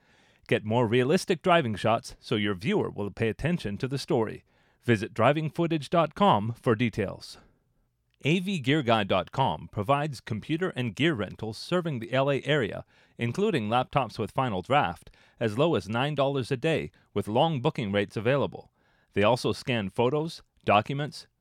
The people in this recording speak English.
Get more realistic driving shots so your viewer will pay attention to the story. Visit drivingfootage.com for details. AVGearGuide.com provides computer and gear rentals serving the LA area, including laptops with final draft, as low as $9 a day, with long booking rates available. They also scan photos, documents,